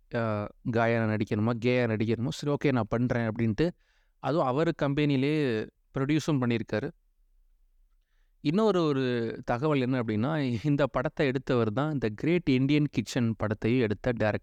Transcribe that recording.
நடிக்கணுமா கேயாக நடிக்கணுமா சரி ஓகே நான் பண்ணுறேன் அப்படின்ட்டு அதுவும் அவர் கம்பெனியிலே ப்ரொடியூஸும் பண்ணியிருக்கார் இன்னொரு ஒரு தகவல் என்ன அப்படின்னா இந்த படத்தை எடுத்தவர் தான் இந்த கிரேட் இந்தியன் கிச்சன் படத்தையும் எடுத்த